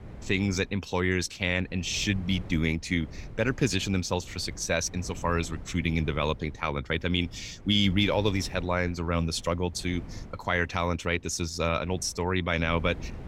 things that employers can and should be doing to better position themselves for success insofar as recruiting and developing talent right i mean we read all of these headlines around the struggle to acquire talent right this is uh, an old story by now but